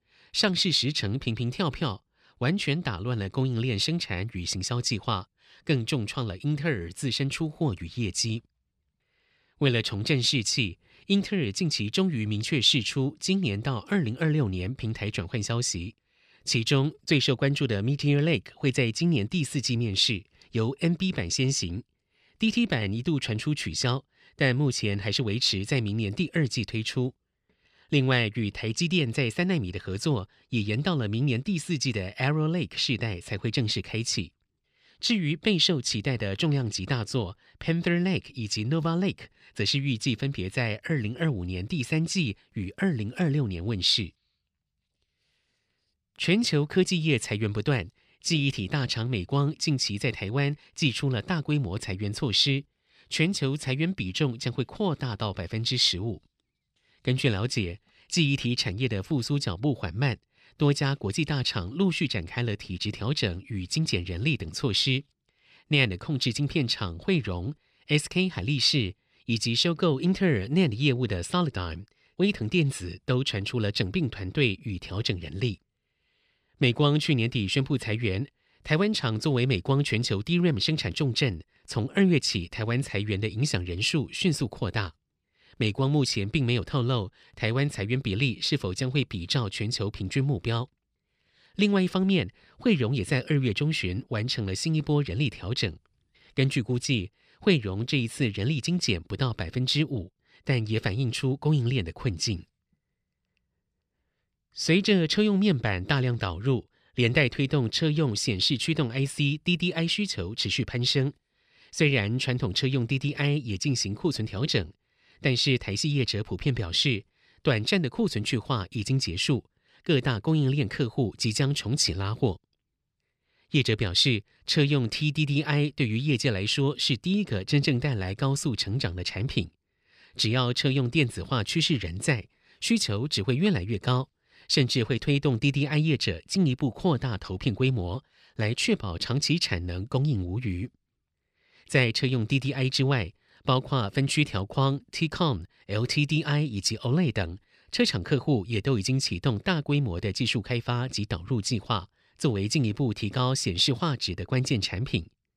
，上市时程频频跳票，完全打乱了供应链生产与行销计划，更重创了英特尔自身出货与业绩。为了重振士气，英特尔近期终于明确释出今年到二零二六年平台转换消息。其中最受关注的 Meteor Lake 会在今年第四季面世，由 NB 版先行，DT 版一度传出取消，但目前还是维持在明年第二季推出。另外，与台积电在三纳米的合作也延到了明年第四季的 Arrow Lake 世代才会正式开启。至于备受期待的重量级大作 Panther Lake 以及 Nova Lake，则是预计分别在2025年第三季与2026年问世。全球科技业裁员不断，记忆体大厂美光近期在台湾祭出了大规模裁员措施，全球裁员比重将会扩大到百分之十五。根据了解，记忆体产业的复苏脚步缓慢，多家国际大厂陆续展开了体制调整与精简人力等措施。NAND 控制晶片厂汇融 S K 海力士以及收购英特尔 n d 业务的 Solidigm、威腾电子都传出了整并团队与调整人力。美光去年底宣布裁员，台湾厂作为美光全球 DRAM 生产重镇，从二月起，台湾裁员的影响人数迅速扩大。美光目前并没有透露台湾裁员比例是否将会比照全球平均目标。另外一方面，汇荣也在二月中旬完成了新一波人力调整。根据估计，汇荣这一次人力精简不到百分之五，但也反映出供应链的困境。随着车用面板大量导入，连带推动车用显示驱动 IC DDI 需求持续攀升。虽然传统车用 DDI 也进行库存调整，但是台系业者普遍表示，短暂的库存去化已经结束，各大供应链客户即将重启拉货。业者表示，车用 TDDI 对于业界来说是第一个真正带来高速成长的产品，只要车用电子化趋势仍在，需求只会越来越高。甚至会推动 DDI 业者进一步扩大投片规模，来确保长期产能供应无虞。在车用 DDI 之外，包括分区条框、TCON、LTDI 以及 OLED 等车厂客户也都已经启动大规模的技术开发及导入计划，作为进一步提高显示画质的关键产品